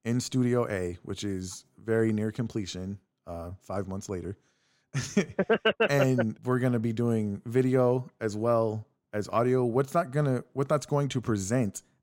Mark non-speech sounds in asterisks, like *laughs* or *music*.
in Studio A, which is very near completion uh, five months later. *laughs* *laughs* and we're going to be doing video as well as audio what's that going to what that's going to present